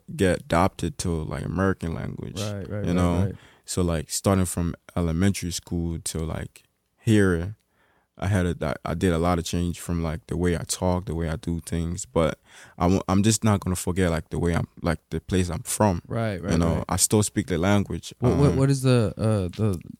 get adopted to like American language right, right you right, know right. so like starting from elementary school to like here i had a, I did a lot of change from like the way I talk the way I do things but i'm, I'm just not gonna forget like the way i'm like the place I'm from right, right you know right. I still speak the language what, um, what is the uh the